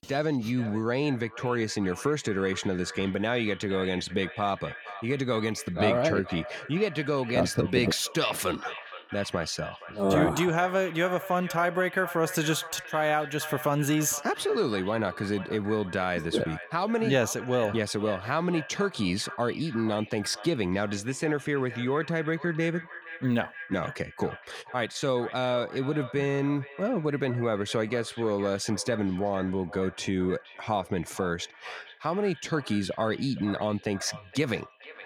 devin you reign victorious in your first iteration of this game but now you get to go against big papa you get to go against the big right. turkey you get to go against the me. big stuffing that's myself do you, do you have a do you have a fun tiebreaker for us to just try out just for funsies absolutely why not because it, it will die this yeah. week how many yes it will yes it will how many turkeys are eaten on thanksgiving now does this interfere with your tiebreaker david no. No. Okay. Cool. All right. So uh it would have been, well, it would have been whoever. So I guess we'll, uh, since Devin won, we'll go to Hoffman first. How many turkeys are eaten on Thanksgiving